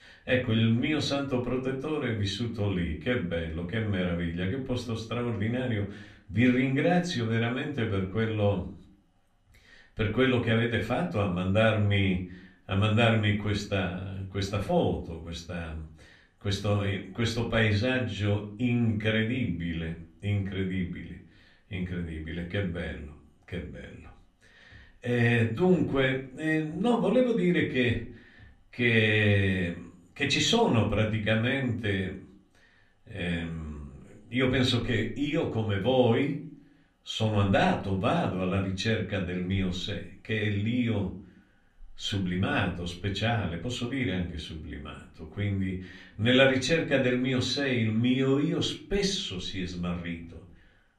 Ecco, il mio santo protettore è vissuto lì, che bello, che meraviglia, che posto straordinario. Vi ringrazio veramente per quello, per quello che avete fatto a mandarmi, a mandarmi questa, questa foto, questa... Questo, questo paesaggio incredibile, incredibile, incredibile, che bello, che bello. Eh, dunque, eh, no, volevo dire che, che, che ci sono praticamente. Ehm, io penso che io come voi sono andato, vado alla ricerca del mio sé, che è l'io. Sublimato, speciale, posso dire anche sublimato. Quindi, nella ricerca del mio sé, il mio io spesso si è smarrito.